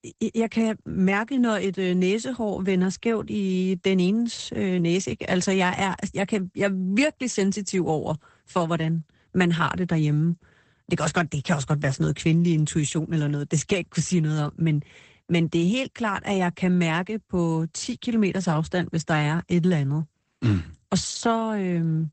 jeg kan mærke, når et øh, næsehår vender skævt i den enes øh, næse. Ikke? Altså, jeg er, jeg, kan, jeg er virkelig sensitiv over for, hvordan man har det derhjemme. Det kan, også godt, det kan også godt være sådan noget kvindelig intuition eller noget. Det skal jeg ikke kunne sige noget om. Men, men det er helt klart, at jeg kan mærke på 10 km afstand, hvis der er et eller andet. Mm. Og så, øh,